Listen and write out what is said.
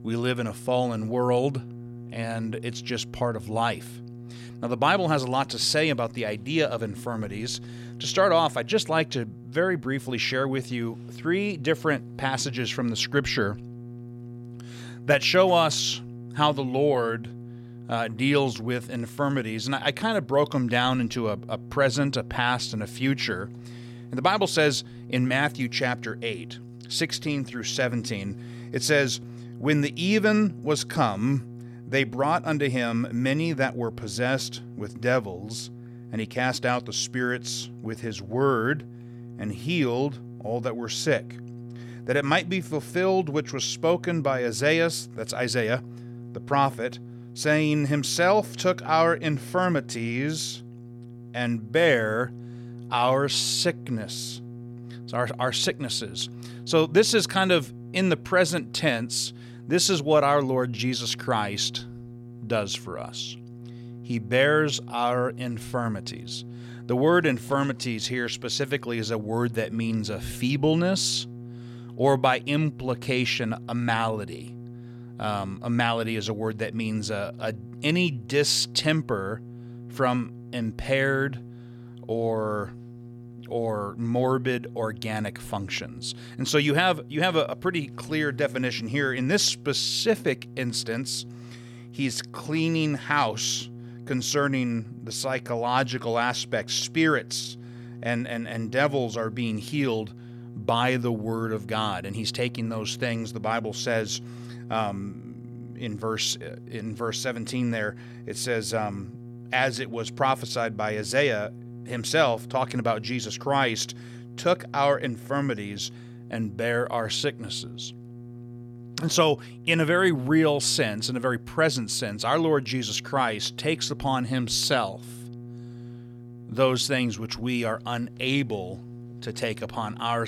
We live in a fallen world and it's just part of life. Now, the Bible has a lot to say about the idea of infirmities. To start off, I'd just like to very briefly share with you three different passages from the scripture that show us how the Lord. Uh, deals with infirmities. And I, I kind of broke them down into a, a present, a past, and a future. And the Bible says in Matthew chapter 8, 16 through 17, it says, When the even was come, they brought unto him many that were possessed with devils, and he cast out the spirits with his word and healed all that were sick, that it might be fulfilled which was spoken by Isaiah, that's Isaiah, the prophet. Saying himself took our infirmities and bear our, so our our sicknesses. So this is kind of in the present tense, this is what our Lord Jesus Christ does for us. He bears our infirmities. The word infirmities here specifically is a word that means a feebleness or by implication a malady. Um, a malady is a word that means a, a, any distemper from impaired or or morbid organic functions, and so you have you have a, a pretty clear definition here. In this specific instance, he's cleaning house concerning the psychological aspects. Spirits and and, and devils are being healed by the word of God, and he's taking those things. The Bible says. Um, in verse in verse 17, there it says, um, "As it was prophesied by Isaiah himself, talking about Jesus Christ, took our infirmities and bare our sicknesses." And so, in a very real sense, in a very present sense, our Lord Jesus Christ takes upon Himself those things which we are unable to take upon